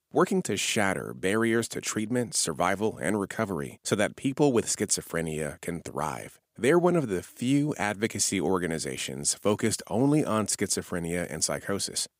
working to shatter barriers to treatment, survival, and recovery so that people with schizophrenia can thrive. They're one of the few advocacy organizations focused only on schizophrenia and psychosis,